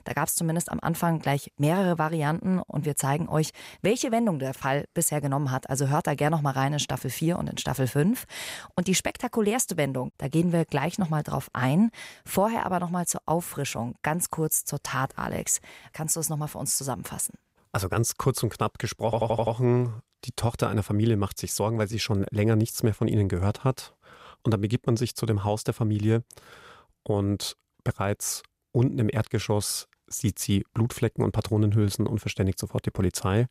Da gab es zumindest am Anfang gleich mehrere Varianten und wir zeigen euch, welche Wendung der Fall bisher genommen hat. Also hört da gerne nochmal rein in Staffel 4 und in Staffel 5. Und die spektakulärste Wendung, da gehen wir gleich nochmal drauf ein. Vorher aber nochmal zur Auffrischung, ganz kurz zur Tat, Alex. Kannst du es nochmal vorsichtig? Uns zusammenfassen also ganz kurz und knapp gesprochen die tochter einer familie macht sich sorgen weil sie schon länger nichts mehr von ihnen gehört hat und dann begibt man sich zu dem haus der familie und bereits unten im erdgeschoss sieht sie blutflecken und patronenhülsen und verständigt sofort die polizei